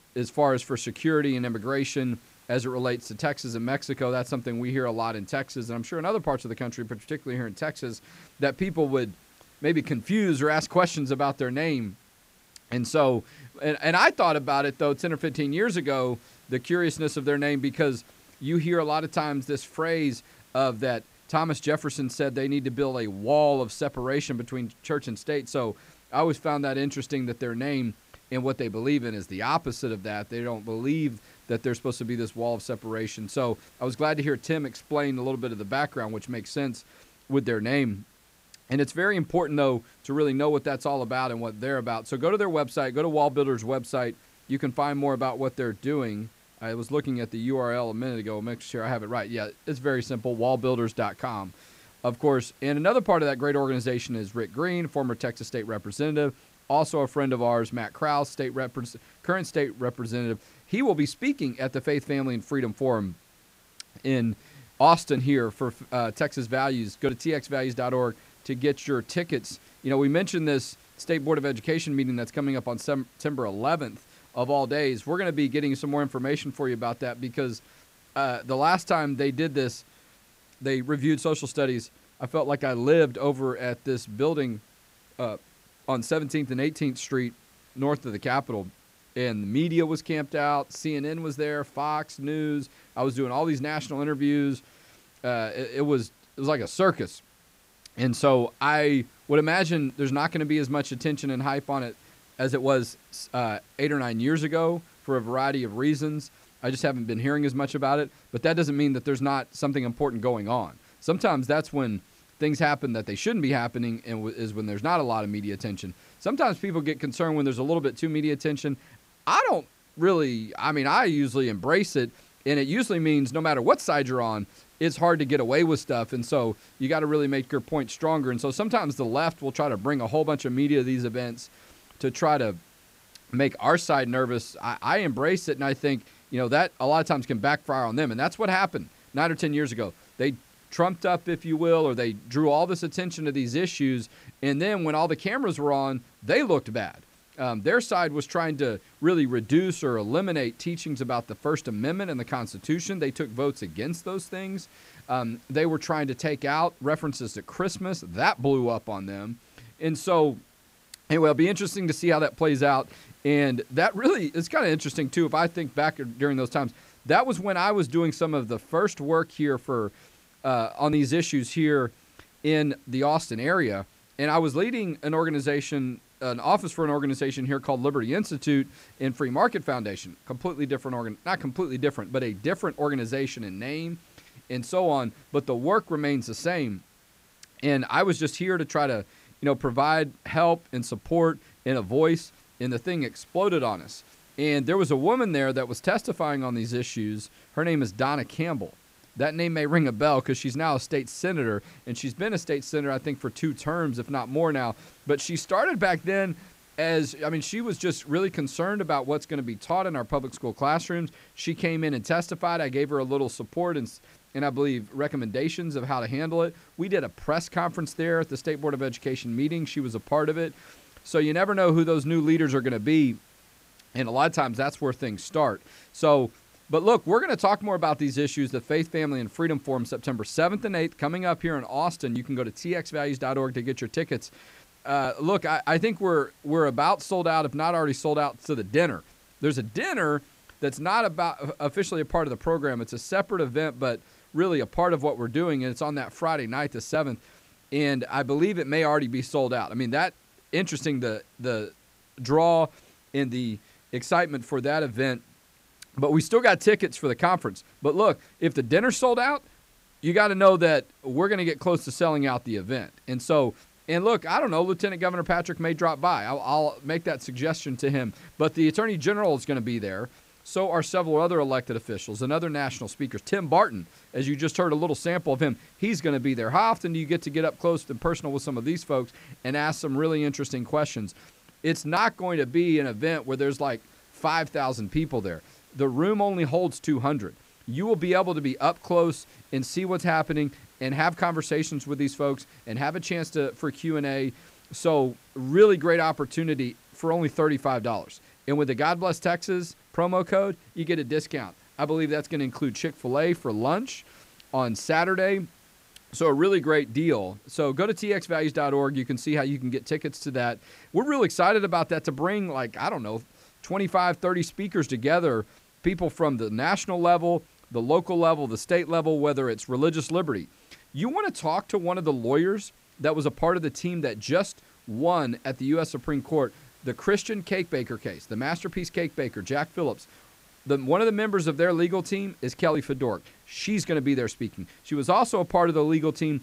as far as for security and immigration, as it relates to Texas and Mexico. That's something we hear a lot in Texas, and I'm sure in other parts of the country, particularly here in Texas, that people would maybe confuse or ask questions about their name. And so, and, and I thought about it though, ten or fifteen years ago, the curiousness of their name because you hear a lot of times this phrase of that. Thomas Jefferson said they need to build a wall of separation between church and state. So I always found that interesting that their name and what they believe in is the opposite of that. They don't believe that there's supposed to be this wall of separation. So I was glad to hear Tim explain a little bit of the background, which makes sense with their name. And it's very important, though, to really know what that's all about and what they're about. So go to their website, go to Wall Builders website. You can find more about what they're doing. I was looking at the URL a minute ago. Make sure I have it right. Yeah, it's very simple wallbuilders.com. Of course. And another part of that great organization is Rick Green, former Texas State Representative, also a friend of ours, Matt Krause, Repres- current State Representative. He will be speaking at the Faith, Family, and Freedom Forum in. Austin here for uh, Texas Values. Go to txvalues.org to get your tickets. You know, we mentioned this State Board of Education meeting that's coming up on September 11th of all days. We're going to be getting some more information for you about that because uh, the last time they did this, they reviewed social studies. I felt like I lived over at this building uh, on 17th and 18th Street, north of the Capitol. And the media was camped out. CNN was there, Fox News. I was doing all these national interviews. Uh, it, it was it was like a circus. And so I would imagine there's not going to be as much attention and hype on it as it was uh, eight or nine years ago for a variety of reasons. I just haven't been hearing as much about it. But that doesn't mean that there's not something important going on. Sometimes that's when things happen that they shouldn't be happening, and w- is when there's not a lot of media attention. Sometimes people get concerned when there's a little bit too media attention. I don't really, I mean, I usually embrace it. And it usually means no matter what side you're on, it's hard to get away with stuff. And so you got to really make your point stronger. And so sometimes the left will try to bring a whole bunch of media to these events to try to make our side nervous. I, I embrace it. And I think, you know, that a lot of times can backfire on them. And that's what happened nine or 10 years ago. They trumped up, if you will, or they drew all this attention to these issues. And then when all the cameras were on, they looked bad. Um, their side was trying to really reduce or eliminate teachings about the first amendment and the constitution they took votes against those things um, they were trying to take out references to christmas that blew up on them and so anyway it'll be interesting to see how that plays out and that really is kind of interesting too if i think back during those times that was when i was doing some of the first work here for uh, on these issues here in the austin area and i was leading an organization an office for an organization here called Liberty Institute and Free Market Foundation. Completely different organ, not completely different, but a different organization in name and so on. But the work remains the same. And I was just here to try to, you know, provide help and support and a voice, and the thing exploded on us. And there was a woman there that was testifying on these issues. Her name is Donna Campbell. That name may ring a bell cuz she's now a state senator and she's been a state senator I think for two terms if not more now but she started back then as I mean she was just really concerned about what's going to be taught in our public school classrooms she came in and testified I gave her a little support and and I believe recommendations of how to handle it we did a press conference there at the state board of education meeting she was a part of it so you never know who those new leaders are going to be and a lot of times that's where things start so but look we're going to talk more about these issues the faith family and freedom forum september 7th and 8th coming up here in austin you can go to txvalues.org to get your tickets uh, look I, I think we're we're about sold out if not already sold out to the dinner there's a dinner that's not about officially a part of the program it's a separate event but really a part of what we're doing and it's on that friday night the 7th and i believe it may already be sold out i mean that interesting the, the draw and the excitement for that event but we still got tickets for the conference. But look, if the dinner sold out, you got to know that we're going to get close to selling out the event. And so, and look, I don't know, Lieutenant Governor Patrick may drop by. I'll, I'll make that suggestion to him. But the Attorney General is going to be there. So are several other elected officials and other national speakers. Tim Barton, as you just heard a little sample of him, he's going to be there. How often do you get to get up close and personal with some of these folks and ask some really interesting questions? It's not going to be an event where there's like 5000 people there. The room only holds 200. You will be able to be up close and see what's happening and have conversations with these folks and have a chance to for Q&A. So, really great opportunity for only $35. And with the God Bless Texas promo code, you get a discount. I believe that's going to include Chick-fil-A for lunch on Saturday. So, a really great deal. So, go to txvalues.org. You can see how you can get tickets to that. We're really excited about that to bring, like, I don't know, 25, 30 speakers together people from the national level, the local level, the state level, whether it's religious liberty. You want to talk to one of the lawyers that was a part of the team that just won at the US Supreme Court the Christian Cake Baker case, the masterpiece Cake Baker, Jack Phillips. The, one of the members of their legal team is Kelly Fedork. She's going to be there speaking. She was also a part of the legal team